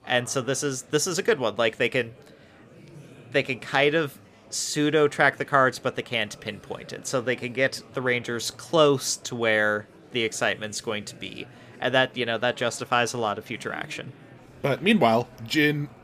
and so this is this is a good one like they can they can kind of pseudo-track the cards, but they can't pinpoint it, so they can get the rangers close to where the excitement's going to be, and that, you know, that justifies a lot of future action. But meanwhile, Jin